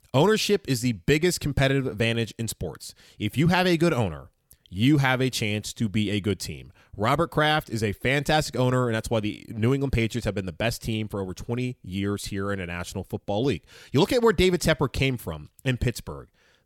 Ownership is the biggest competitive advantage in sports. If you have a good owner, you have a chance to be a good team. Robert Kraft is a fantastic owner, and that's why the New England Patriots have been the best team for over 20 years here in the National Football League. You look at where David Tepper came from in Pittsburgh.